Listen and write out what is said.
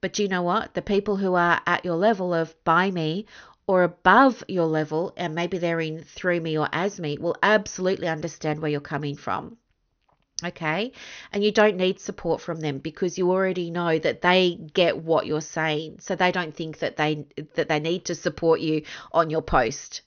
But do you know what? The people who are at your level of by me or above your level and maybe they're in through me or as me will absolutely understand where you're coming from okay and you don't need support from them because you already know that they get what you're saying so they don't think that they that they need to support you on your post